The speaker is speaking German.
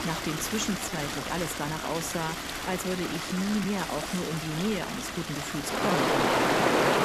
nachdem zwischenzeitlich alles danach aussah, als würde ich nie mehr auch nur in die Nähe eines guten Gefühls kommen können.